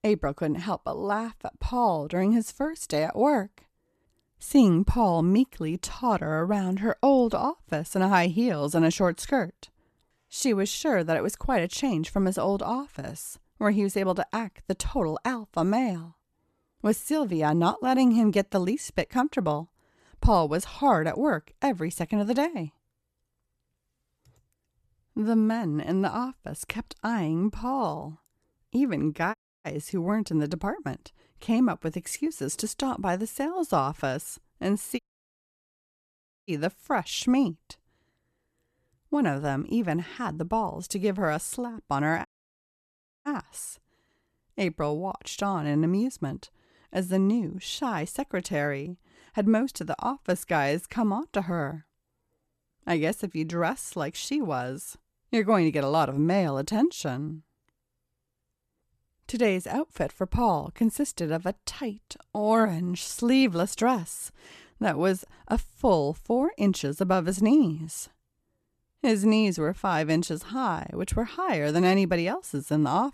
April couldn't help but laugh at Paul during his first day at work. Seeing Paul meekly totter around her old office in high heels and a short skirt. She was sure that it was quite a change from his old office, where he was able to act the total alpha male. With Sylvia not letting him get the least bit comfortable, Paul was hard at work every second of the day. The men in the office kept eyeing Paul. Even guys who weren't in the department came up with excuses to stop by the sales office and see the fresh meat. One of them even had the balls to give her a slap on her ass. April watched on in amusement, as the new shy secretary had most of the office guys come on to her. I guess if you dress like she was, you're going to get a lot of male attention. Today's outfit for Paul consisted of a tight orange sleeveless dress that was a full four inches above his knees. His knees were five inches high, which were higher than anybody else's in the